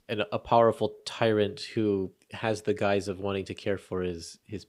an, a powerful tyrant who has the guise of wanting to care for his his